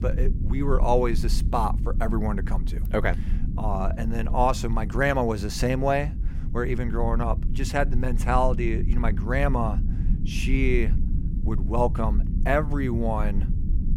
it, we were always the spot for everyone to come to. Okay, uh, and then also, my grandma was the same way. Where even growing up, just had the mentality. You know, my grandma, she would welcome everyone,